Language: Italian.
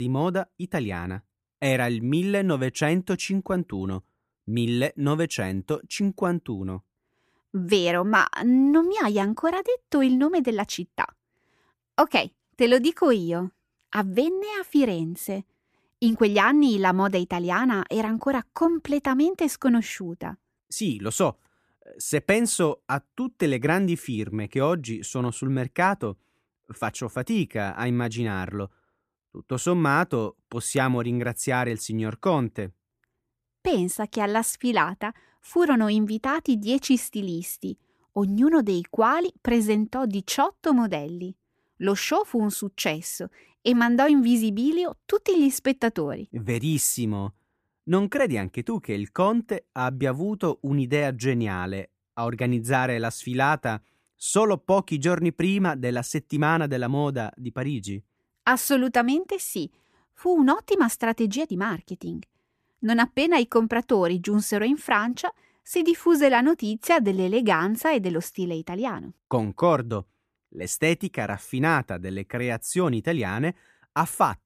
moda italiana. Era il 1951. 1951. Vero, ma non mi hai ancora detto il nome della città. Ok, te lo dico io. avvenne a Firenze. In quegli anni la moda italiana era ancora completamente sconosciuta. Sì, lo so. Se penso a tutte le grandi firme che oggi sono sul mercato, faccio fatica a immaginarlo. Tutto sommato possiamo ringraziare il signor Conte. Pensa che alla sfilata furono invitati dieci stilisti, ognuno dei quali presentò diciotto modelli. Lo show fu un successo e mandò in visibilio tutti gli spettatori. Verissimo. Non credi anche tu che il conte abbia avuto un'idea geniale, a organizzare la sfilata solo pochi giorni prima della settimana della moda di Parigi? Assolutamente sì. Fu un'ottima strategia di marketing. Non appena i compratori giunsero in Francia, si diffuse la notizia dell'eleganza e dello stile italiano. Concordo. L'estetica raffinata delle creazioni italiane ha